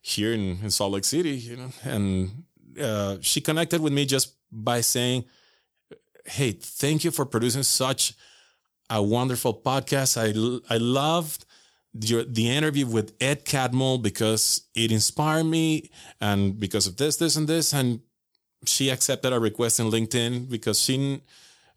here in, in Salt Lake City, you know, and uh, she connected with me just by saying, hey, thank you for producing such a wonderful podcast. I, l- I loved your, the interview with Ed Catmull because it inspired me and because of this, this and this. And she accepted a request in LinkedIn because she,